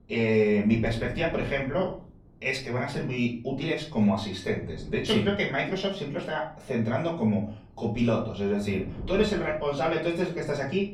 eh, mi perspectiva, por ejemplo, es que van a ser muy útiles como asistentes. De hecho, sí. creo que Microsoft siempre lo está centrando como copilotos, es decir, tú eres el responsable, tú eres el que estás aquí,